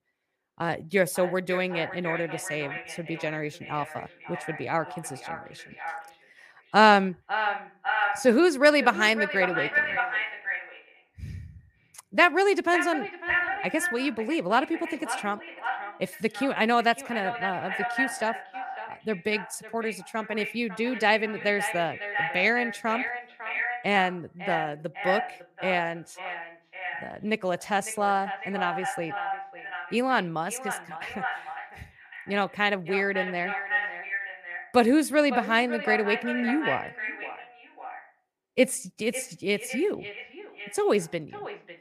Uh, yeah, so we're doing it in order to save. So, it'd be Generation Alpha, which would be our kids' generation. Um, so who's really behind the Great Awakening? That really depends on, I guess, what you believe. A lot of people think it's Trump. If the Q, I know that's kind of uh, of the Q stuff. Uh, they're big supporters of Trump. And if you do dive into, there's the the Baron Trump and the the book and the nikola tesla and then obviously elon musk is you know kind of weird in there but who's really behind the great awakening you are it's it's it's you it's always been you